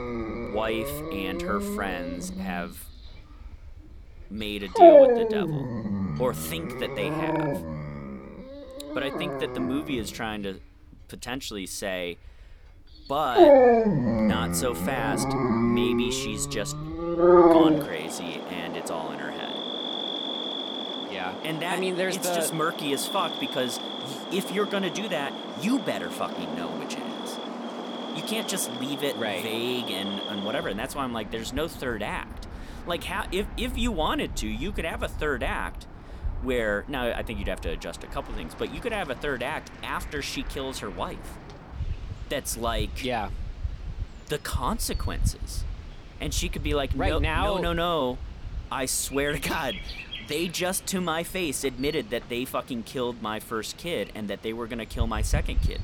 wife and her friends have made a deal with the devil or think that they have. But I think that the movie is trying to potentially say but not so fast, maybe she's just gone crazy and it's all in her head yeah and that i mean there's it's the... just murky as fuck because y- if you're gonna do that you better fucking know which it is you can't just leave it right. vague and, and whatever and that's why i'm like there's no third act like how if, if you wanted to you could have a third act where now i think you'd have to adjust a couple things but you could have a third act after she kills her wife that's like yeah the consequences and she could be like right no, now... no no no no I swear to God, they just to my face admitted that they fucking killed my first kid and that they were gonna kill my second kid.